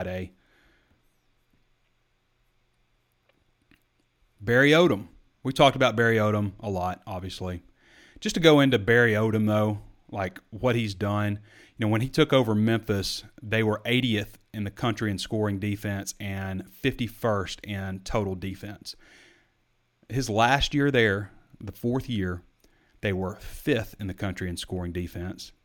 Barry Odom. We talked about Barry Odom a lot, obviously. Just to go into Barry Odom, though, like what he's done, you know, when he took over Memphis, they were 80th in the country in scoring defense and 51st in total defense. His last year there, the fourth year, they were fifth in the country in scoring defense,